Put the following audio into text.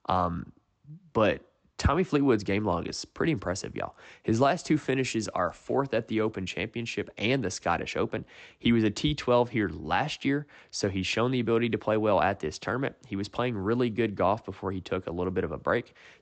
um, but Tommy Fleetwood's game log is pretty impressive, y'all. His last two finishes are fourth at the Open Championship and the Scottish Open. He was a T12 here last year, so he's shown the ability to play well at this tournament. He was playing really good golf before he took a little bit of a break.